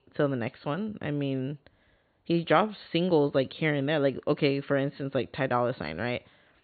till the next one. I mean, he drops singles like here and there. Like, okay, for instance, like Ty Dolla Sign, right?